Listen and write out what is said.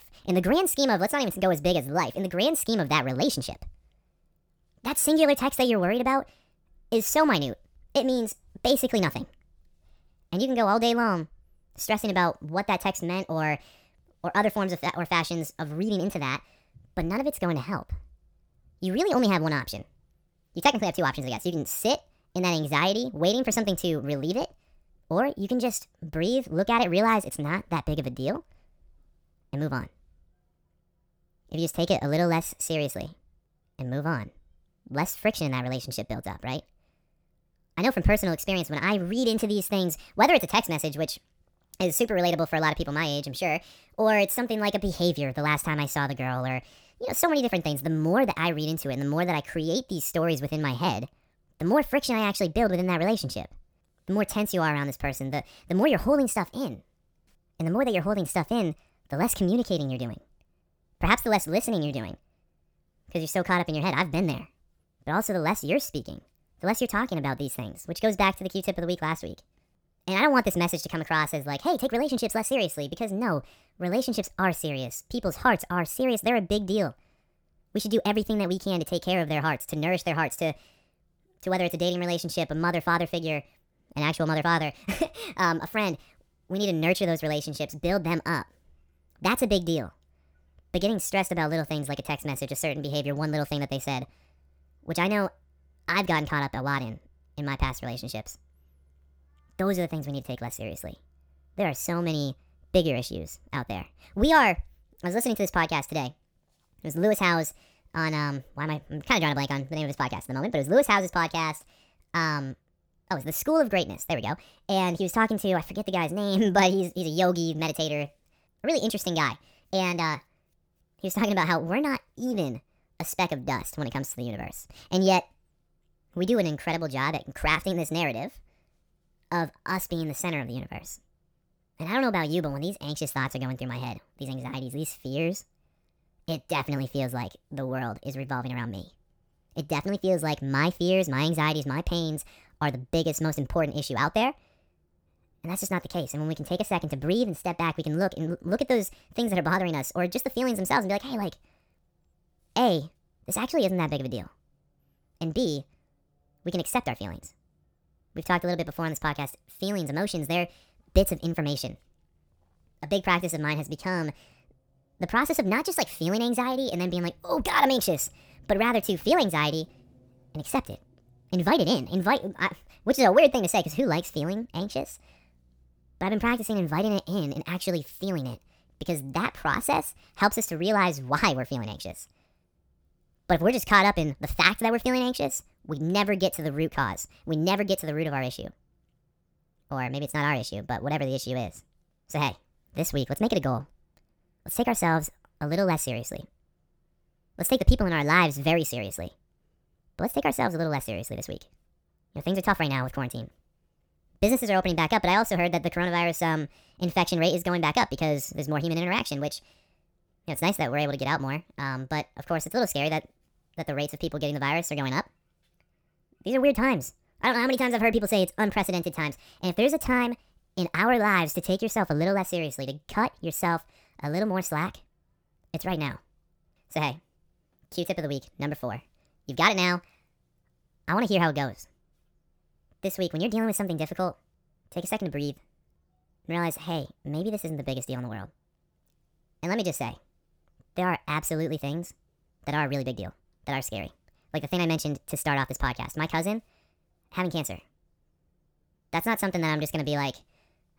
in the grand scheme of, let's not even go as big as life, in the grand scheme of that relationship, that singular text that you're worried about is so minute. It means. Basically nothing, and you can go all day long stressing about what that text meant, or or other forms of fa- or fashions of reading into that, but none of it's going to help. You really only have one option. You technically have two options, I so You can sit in that anxiety, waiting for something to relieve it, or you can just breathe, look at it, realize it's not that big of a deal and move on. If you just take it a little less seriously and move on. Less friction in that relationship builds up, right? I know from personal experience when I read into these things, whether it's a text message which is super relatable for a lot of people my age, I'm sure, or it's something like a behavior the last time I saw the girl or you know, so many different things. The more that I read into it and the more that I create these stories within my head, the more friction I actually build within that relationship. The more tense you are around this person, the the more you're holding stuff in. And the more that you're holding stuff in, the less communicating you're doing. Perhaps the less listening you're doing. Because you're so caught up in your head. I've been there. But also the less you're speaking. The less you're talking about these things, which goes back to the Q-tip of the week last week, and I don't want this message to come across as like, "Hey, take relationships less seriously," because no, relationships are serious. People's hearts are serious. They're a big deal. We should do everything that we can to take care of their hearts, to nourish their hearts, to to whether it's a dating relationship, a mother, father figure, an actual mother, father, um, a friend. We need to nurture those relationships, build them up. That's a big deal. But getting stressed about little things like a text message, a certain behavior, one little thing that they said, which I know I've gotten caught up a lot in in my past relationships, those are the things we need to take less seriously. There are so many bigger issues out there. We are, I was listening to this podcast today. It was Lewis House on. Um, why am I? I'm kind of drawing a blank on the name of his podcast at the moment. But it was Lewis House's podcast. Um, oh, it's the School of Greatness. There we go. And he was talking to. I forget the guy's name, but he's he's a yogi meditator, a really interesting guy. And uh, he was talking about how we're not even a speck of dust when it comes to the universe, and yet. We do an incredible job at crafting this narrative of us being the center of the universe. And I don't know about you, but when these anxious thoughts are going through my head, these anxieties, these fears, it definitely feels like the world is revolving around me. It definitely feels like my fears, my anxieties, my pains are the biggest, most important issue out there. And that's just not the case. And when we can take a second to breathe and step back, we can look and l- look at those things that are bothering us or just the feelings themselves and be like, hey, like, A, this actually isn't that big of a deal. And B, we can accept our feelings. We've talked a little bit before on this podcast feelings, emotions, they're bits of information. A big practice of mine has become the process of not just like feeling anxiety and then being like oh god i'm anxious but rather to feel anxiety and accept it invite it in invite I, which is a weird thing to say cuz who likes feeling anxious but i've been practicing inviting it in and actually feeling it because that process helps us to realize why we're feeling anxious but if we're just caught up in the fact that we're feeling anxious, we never get to the root cause. We never get to the root of our issue. Or maybe it's not our issue, but whatever the issue is. So, hey, this week, let's make it a goal. Let's take ourselves a little less seriously. Let's take the people in our lives very seriously. But let's take ourselves a little less seriously this week. You know, things are tough right now with quarantine. Businesses are opening back up, but I also heard that the coronavirus um infection rate is going back up because there's more human interaction, which you know it's nice that we're able to get out more. Um, but of course, it's a little scary that that the rates of people getting the virus are going up. These are weird times. I don't know how many times I've heard people say it's unprecedented times. And if there's a time, in our lives, to take yourself a little less seriously, to cut yourself a little more slack, it's right now. So, hey, Q tip of the week, number four. You've got it now. I want to hear how it goes. This week, when you're dealing with something difficult, take a second to breathe and realize hey, maybe this isn't the biggest deal in the world. And let me just say, there are absolutely things that are a really big deal that are scary like the thing i mentioned to start off this podcast my cousin having cancer that's not something that i'm just gonna be like